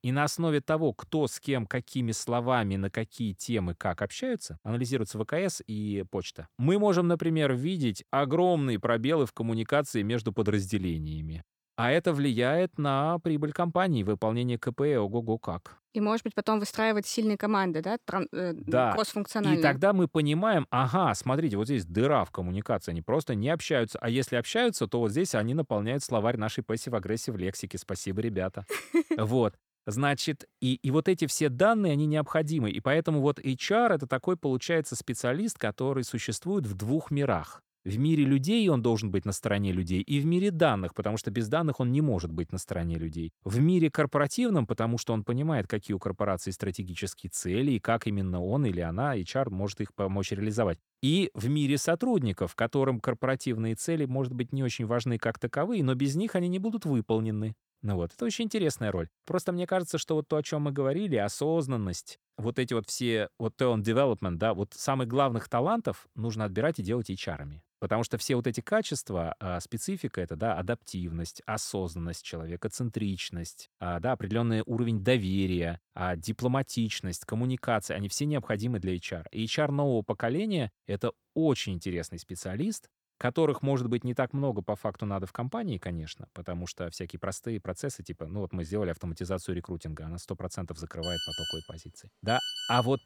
И на основе того, кто с кем какими словами, на какие темы как общаются, анализируется ВКС и почта. Мы можем, например, видеть огромные пробелы в коммуникации между подразделениями. А это влияет на прибыль компании, выполнение КП, ого-го, как. И, может быть, потом выстраивать сильные команды, да, Тран да. Кросс-функциональные. И тогда мы понимаем, ага, смотрите, вот здесь дыра в коммуникации, они просто не общаются. А если общаются, то вот здесь они наполняют словарь нашей пассив агрессии в лексике. Спасибо, ребята. Вот. Значит, и, и вот эти все данные, они необходимы. И поэтому вот HR — это такой, получается, специалист, который существует в двух мирах в мире людей он должен быть на стороне людей, и в мире данных, потому что без данных он не может быть на стороне людей. В мире корпоративном, потому что он понимает, какие у корпорации стратегические цели, и как именно он или она, и HR, может их помочь реализовать. И в мире сотрудников, которым корпоративные цели, может быть, не очень важны как таковые, но без них они не будут выполнены. Ну вот, это очень интересная роль. Просто мне кажется, что вот то, о чем мы говорили, осознанность, вот эти вот все, вот он Development, да, вот самых главных талантов нужно отбирать и делать HR-ами. Потому что все вот эти качества, а, специфика это да, адаптивность, осознанность человека, центричность, а, да, определенный уровень доверия, а, дипломатичность, коммуникация, они все необходимы для HR. И HR нового поколения ⁇ это очень интересный специалист которых может быть не так много по факту надо в компании, конечно, потому что всякие простые процессы, типа, ну вот мы сделали автоматизацию рекрутинга, она 100% закрывает потоковой позиции, да. А вот